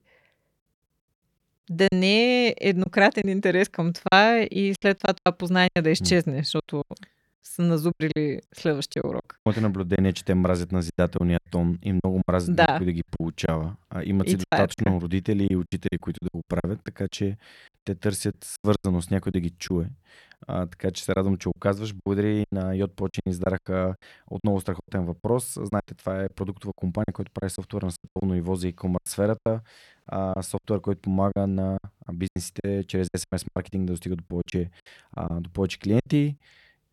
да не е еднократен интерес към това и след това това познание да изчезне, защото. Са назубрили следващия урок. Моето наблюдение, че те мразят назидателния тон и много мразят да. някой да ги получава. А, имат и си достатъчно е родители и учители, които да го правят, така че те търсят свързаност някой да ги чуе. А, така че се радвам, че оказваш. Благодаря и на Йод Почин издараха отново страхотен въпрос. Знаете, това е продуктова компания, който прави софтуер на световно ниво за e А, Софтуер, който помага на бизнесите чрез SMS-маркетинг да достига до повече, до повече клиенти.